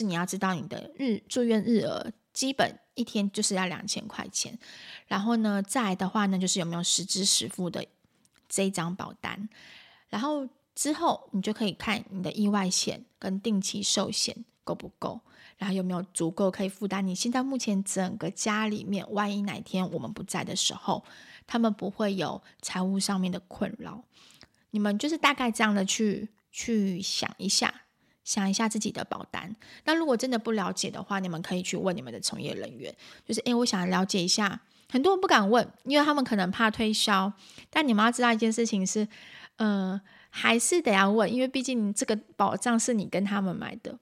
你要知道你的日住院日额。基本一天就是要两千块钱，然后呢，再来的话呢，就是有没有实支实付的这一张保单，然后之后你就可以看你的意外险跟定期寿险够不够，然后有没有足够可以负担你现在目前整个家里面，万一哪天我们不在的时候，他们不会有财务上面的困扰。你们就是大概这样的去去想一下。想一下自己的保单，那如果真的不了解的话，你们可以去问你们的从业人员。就是，诶、欸、我想了解一下，很多人不敢问，因为他们可能怕推销。但你们要知道一件事情是，嗯、呃、还是得要问，因为毕竟这个保障是你跟他们买的